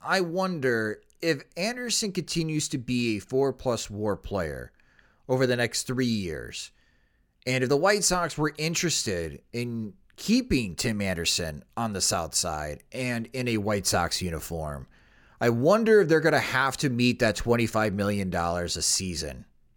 I wonder if Anderson continues to be a four plus war player over the next three years. And if the White Sox were interested in keeping Tim Anderson on the South side and in a White Sox uniform, I wonder if they're going to have to meet that $25 million a season